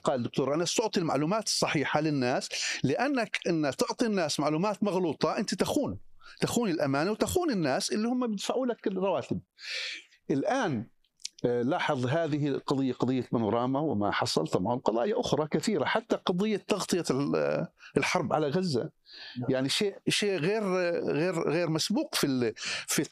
قال الدكتور أنا تعطي المعلومات الصحيحة للناس لأنك أن تعطي الناس معلومات مغلوطة أنت تخون تخون الامانه وتخون الناس اللي هم بيدفعوا لك الرواتب. الان لاحظ هذه القضيه قضيه بانوراما قضية وما حصل طبعا قضايا اخرى كثيره حتى قضيه تغطيه الحرب على غزه يعني شيء شيء غير غير غير مسبوق في في